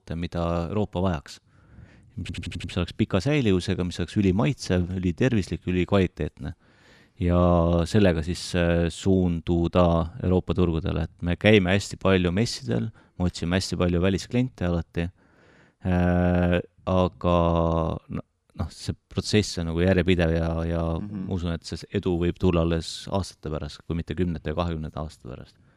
, mida Euroopa vajaks . mis oleks pika säilivusega , mis oleks ülimaitsev , ülitervislik , ülikvaliteetne . ja sellega siis suunduda Euroopa turgudele , et me käime hästi palju messidel , otsime hästi palju väliskliente alati äh, , aga noh no, , see protsess on nagu järjepidev ja , ja ma mm -hmm. usun , et see edu võib tulla alles aastate pärast , kui mitte kümnete ja kahekümnete aastate pärast